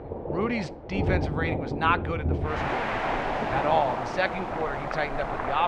Rudy's defensive rating was not good at the first quarter at all. In the second quarter, he tightened up, but the